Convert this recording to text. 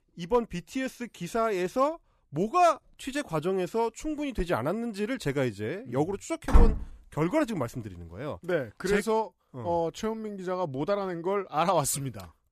이번 BTS 기사에서 뭐가 취재 과정에서 충분히 되지 않았는지를 제가 이제 역으로 추적해본 결과를 지금 말씀드리는 거예요. 네, 그래서 제... 어. 어, 최은민 기자가 못 알아낸 걸 알아왔습니다.